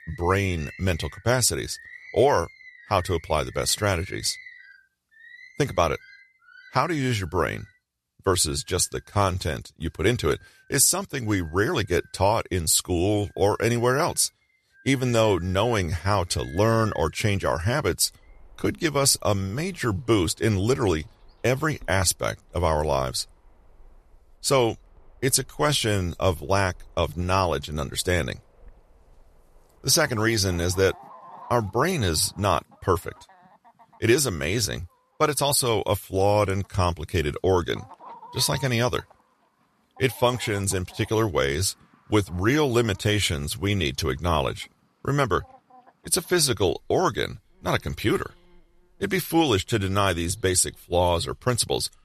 brain mental capacities or how to apply the best strategies. Think about it. How to use your brain versus just the content you put into it is something we rarely get taught in school or anywhere else, even though knowing how to learn or change our habits could give us a major boost in literally. Every aspect of our lives. So it's a question of lack of knowledge and understanding. The second reason is that our brain is not perfect. It is amazing, but it's also a flawed and complicated organ, just like any other. It functions in particular ways with real limitations we need to acknowledge. Remember, it's a physical organ, not a computer. It'd be foolish to deny these basic flaws or principles,